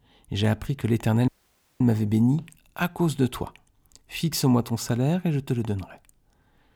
J'ai appris que l'Éternel m'avait béni à cause de toi. Fixe-moi ton salaire et je te le donnerai.